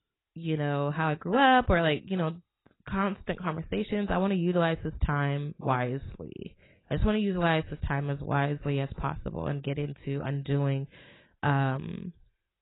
you know how I grew up or like you know. Constant conversations. I want to utilize this time wisely. I just want to utilize this time as wisely as possible and get into undoing um,